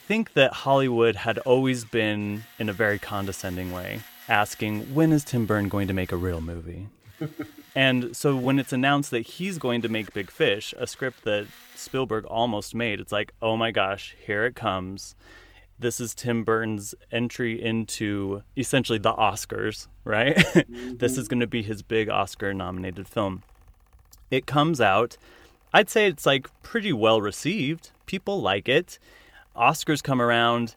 think that hollywood had always been in a very condescending way asking when is tim burton going to make a real movie and so when it's announced that he's going to make big fish a script that spielberg almost made it's like oh my gosh here it comes this is Tim Burton's entry into essentially the Oscars, right? Mm-hmm. this is going to be his big Oscar nominated film. It comes out. I'd say it's like pretty well received. People like it. Oscars come around.